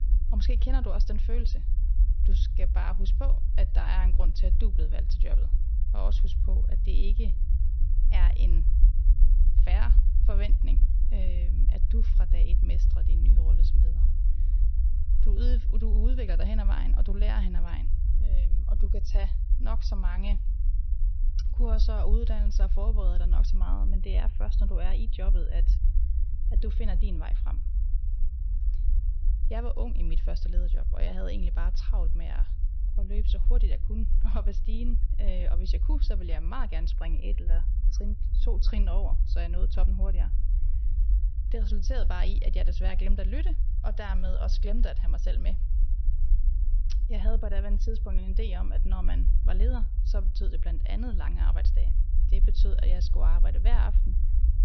Og måske kender du også den følelse. Du skal bare huske på, at der er en grund til, at du blev valgt til jobbet. Og også huske på, at det ikke er en færre forventning, at du fra dag et mestrer din nye rolle som leder. Du udvikler dig hen ad vejen, og du lærer hen ad vejen. Og du kan tage nok så mange kurser og uddannelser og forbereder dig nok så meget, men det er først, når du er i jobbet, at, at, du finder din vej frem. Jeg var ung i mit første lederjob, og jeg havde egentlig bare travlt med at, at løbe så hurtigt, jeg kunne op ad stigen. Og hvis jeg kunne, så ville jeg meget gerne springe et eller to trin over, så jeg nåede toppen hurtigere. Det resulterede bare i, at jeg desværre glemte at lytte, og dermed også glemte at have mig selv med jeg havde på et tidspunkt en idé om, at når man var leder, så betød det blandt andet lange arbejdsdage. Det betød, at jeg skulle arbejde hver aften,